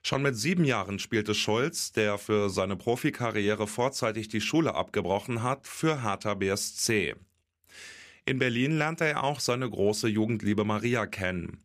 Schon mit sieben Jahren spielte Scholz, der für seine Profikarriere vorzeitig die Schule abgebrochen hat, für Hamburger BSC. In Berlin lernte er auch seine große Jugendliebe Maria kennen.